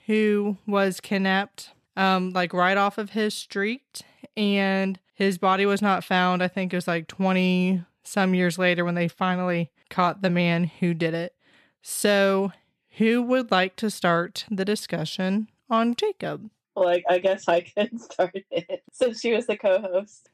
who was kidnapped um, like right off of his street and his body was not found i think it was like 20 some years later when they finally caught the man who did it so who would like to start the discussion on jacob like i guess i can start it since so she was the co-host